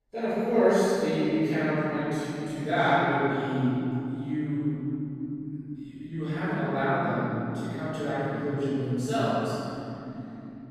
Then, of course, the, the counterpoint to that would be you you haven't allowed them to come to that conclusion themselves